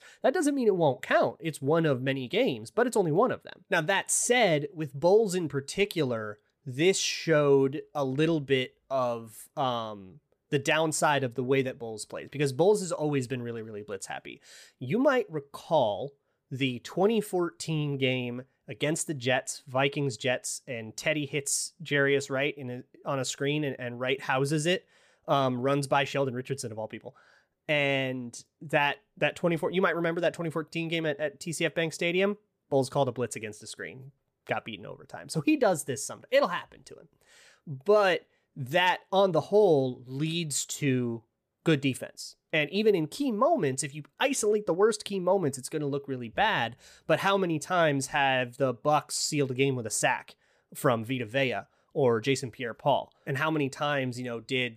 That doesn't mean it won't count. It's one of many games, but it's only one of them. Now, that said, with Bowles in particular, this showed a little bit of um, the downside of the way that Bowles plays because Bowles has always been really, really blitz happy. You might recall. The 2014 game against the Jets, Vikings-Jets, and Teddy hits Jarius Wright in a, on a screen and, and Wright houses it, um, runs by Sheldon Richardson, of all people. And that that 24, you might remember that 2014 game at, at TCF Bank Stadium, Bulls called a blitz against the screen, got beaten over time. So he does this sometime. It'll happen to him. But that, on the whole, leads to good defense. And even in key moments, if you isolate the worst key moments, it's going to look really bad. But how many times have the Bucks sealed a game with a sack from Vita Vea or Jason Pierre-Paul? And how many times, you know, did